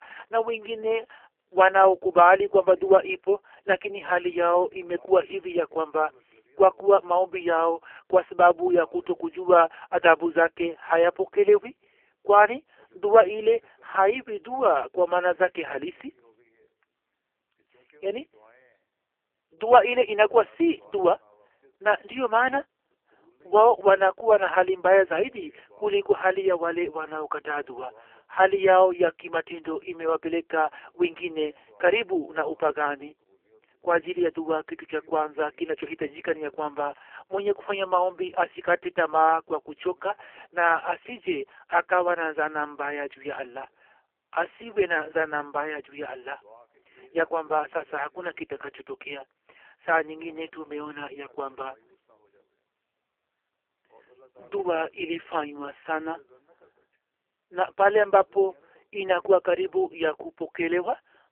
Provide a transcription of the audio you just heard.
na wengine wanaokubali kwamba dua ipo lakini hali yao imekuwa hivi ya kwamba kwa kuwa maombi yao kwa sababu ya kutokujua adhabu zake hayapokelewi kwani dua ile hahivi dua kwa maana zake halisi yani dua ile inakuwa si dua na ndiyo maana wao wanakuwa na hali mbaya zaidi kuliko hali ya wale wanaokataa dua hali yao ya kimatendo imewapeleka wengine karibu na upagani kwa ajili ya dua kitu cha kwanza kinachohitajikani ya kwamba mwenye kufanya maombi asikate tamaa kwa kuchoka na asije akawa nazana mbaya juu ya allah asiwe nazana mbaya juu ya allah ya kwamba sasa hakuna kitakachotokea saa tumeona ya kwamba dua ilifanywa sana na pale ambapo inakuwa karibu ya kupokelewa